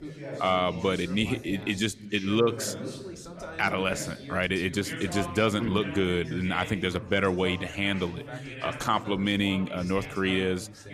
but it, it it just it looks adolescent right it, it just it just doesn't look good and I think there's a better way to handle it uh complimenting uh, North Korea's